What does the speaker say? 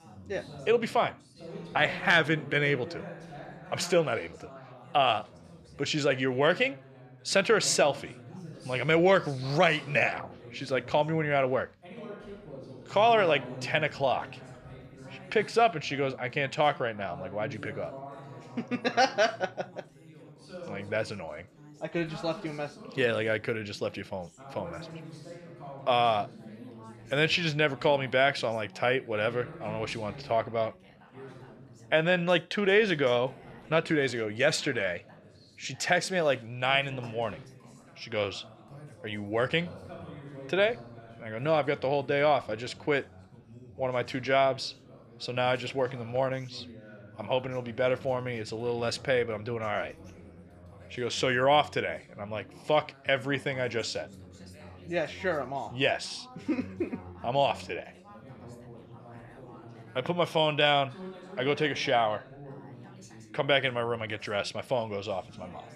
Yeah. It'll be fine. I haven't been able to. I'm still not able to. Uh but she's like you're working? Send her a selfie. I'm, like, I'm at work right now. She's like, call me when you're out of work. Call her at like 10 o'clock. She picks up and she goes, I can't talk right now. I'm like, why'd you pick up? like, that's annoying. I could have just left you a message. Yeah, like I could have just left you a phone, phone message. Uh, and then she just never called me back. So I'm like, tight, whatever. I don't know what she wanted to talk about. And then, like, two days ago, not two days ago, yesterday, she texted me at like nine in the morning. She goes, are you working today? And I go, No, I've got the whole day off. I just quit one of my two jobs. So now I just work in the mornings. I'm hoping it'll be better for me. It's a little less pay, but I'm doing all right. She goes, So you're off today? And I'm like, Fuck everything I just said. Yeah, sure, I'm off. Yes, I'm off today. I put my phone down. I go take a shower, come back into my room. I get dressed. My phone goes off. It's my mom.